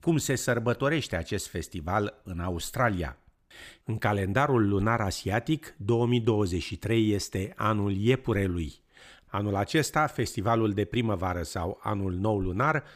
cum se sărbătorește acest festival în Australia? În calendarul lunar asiatic, 2023 este anul iepurelui. Anul acesta, festivalul de primăvară sau anul nou lunar,